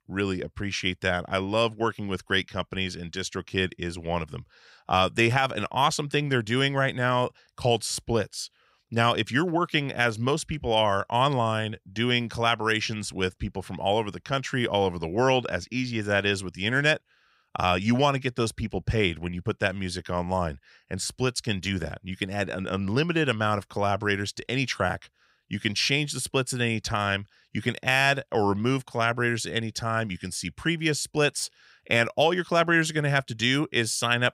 really appreciate that. I love working with great companies, and DistroKid is one of them. Uh, they have an awesome thing they're doing right now called Splits. Now, if you're working as most people are online, doing collaborations with people from all over the country, all over the world, as easy as that is with the internet, uh, you want to get those people paid when you put that music online. And splits can do that. You can add an unlimited amount of collaborators to any track. You can change the splits at any time. You can add or remove collaborators at any time. You can see previous splits. And all your collaborators are going to have to do is sign